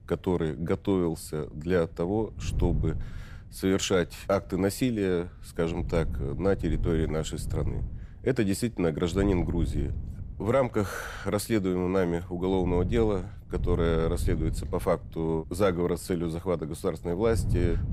который готовился для того, чтобы совершать акты насилия, скажем так, на территории нашей страны. Это действительно гражданин Грузии. В рамках расследуемого нами уголовного дела, которое расследуется по факту заговора с целью захвата государственной власти,